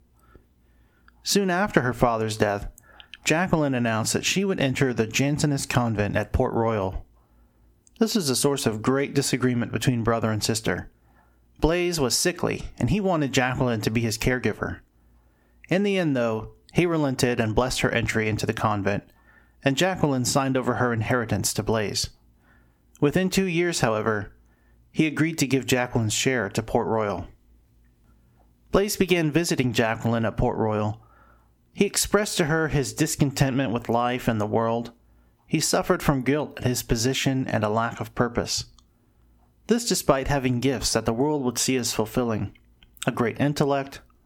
Soon after her father's death, Jacqueline announced that she would enter the Jansenist convent at Port Royal. This was a source of great disagreement between brother and sister. Blaise was sickly and he wanted Jacqueline to be his caregiver. In the end though, he relented and blessed her entry into the convent. And Jacqueline signed over her inheritance to Blaze within two years. however, he agreed to give Jacqueline's share to Port Royal. Blaze began visiting Jacqueline at Port Royal. He expressed to her his discontentment with life and the world. He suffered from guilt at his position and a lack of purpose. This despite having gifts that the world would see as fulfilling: a great intellect,